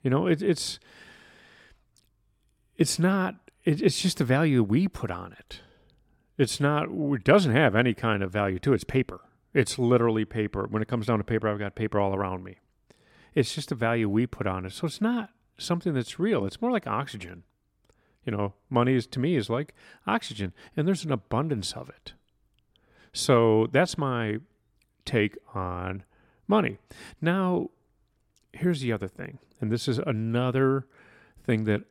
You know, it's it's it's not. It, it's just the value we put on it. It's not it doesn't have any kind of value to it. It's paper. It's literally paper. When it comes down to paper, I've got paper all around me. It's just the value we put on it. So it's not something that's real. It's more like oxygen. You know, money is to me is like oxygen, and there's an abundance of it. So that's my take on money. Now, here's the other thing. And this is another thing that